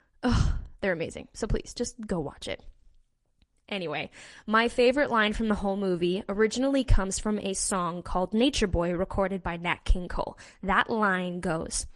oh, they're amazing. So please, just go watch it. Anyway, my favorite line from the whole movie originally comes from a song called Nature Boy, recorded by Nat King Cole. That line goes,